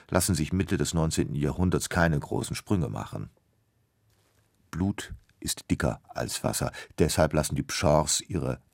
lassen sich Mitte des 19. Jahrhunderts keine großen Sprünge machen. Blut ist dicker als Wasser. Deshalb lassen die Pschors ihre